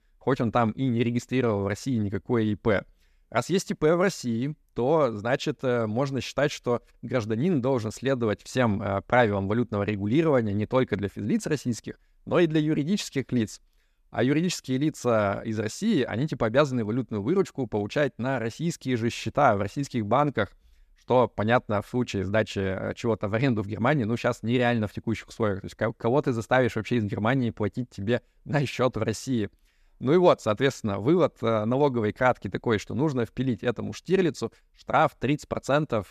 хоть он там и не регистрировал в России никакое ИП. Раз есть ИП в России, то значит можно считать, что гражданин должен следовать всем правилам валютного регулирования не только для физлиц российских, но и для юридических лиц. А юридические лица из России, они типа обязаны валютную выручку получать на российские же счета в российских банках что, понятно, в случае сдачи чего-то в аренду в Германии, ну, сейчас нереально в текущих условиях. То есть кого ты заставишь вообще из Германии платить тебе на счет в России? Ну и вот, соответственно, вывод налоговой кратки такой, что нужно впилить этому Штирлицу штраф